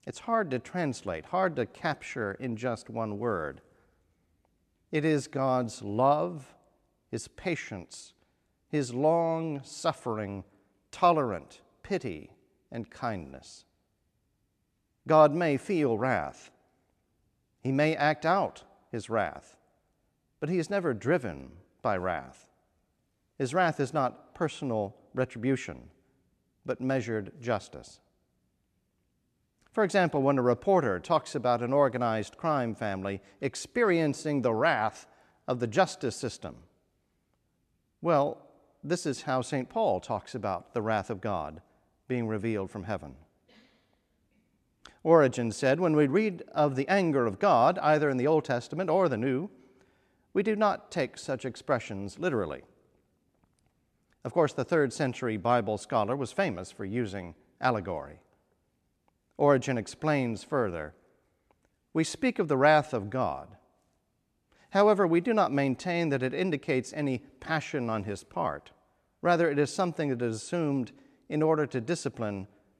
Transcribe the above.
It's hard to translate, hard to capture in just one word. It is God's love, His patience, His long suffering, tolerant pity. And kindness. God may feel wrath. He may act out his wrath, but he is never driven by wrath. His wrath is not personal retribution, but measured justice. For example, when a reporter talks about an organized crime family experiencing the wrath of the justice system, well, this is how St. Paul talks about the wrath of God. Being revealed from heaven. Origen said, when we read of the anger of God, either in the Old Testament or the New, we do not take such expressions literally. Of course, the third century Bible scholar was famous for using allegory. Origen explains further we speak of the wrath of God. However, we do not maintain that it indicates any passion on his part. Rather, it is something that is assumed. In order to discipline